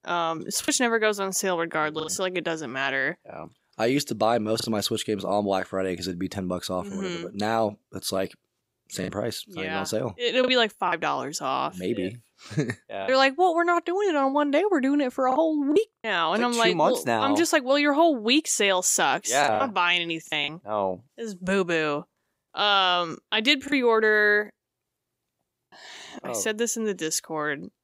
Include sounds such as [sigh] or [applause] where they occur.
um Switch never goes on sale regardless mm-hmm. so like it doesn't matter yeah I used to buy most of my Switch games on Black Friday cuz it would be 10 bucks off mm-hmm. or whatever but now it's like same price yeah. on sale it'll be like 5 dollars off maybe it. [laughs] yeah. They're like, well, we're not doing it on one day. We're doing it for a whole week now. Like and I'm like well, I'm just like, well, your whole week sale sucks. I'm yeah. not buying anything. Oh. No. This is boo-boo. Um, I did pre-order oh. I said this in the Discord,